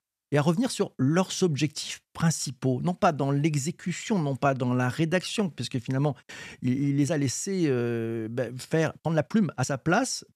et à revenir sur leurs objectifs principaux, non pas dans l'exécution, non pas dans la rédaction, puisque finalement, il les a laissés euh, ben, faire, prendre la plume à sa place